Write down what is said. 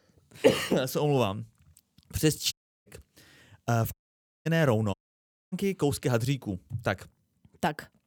se omluvám. Přes čípek vkládali vlnené rouno slovanky kousky hadříku. Tak. Tak.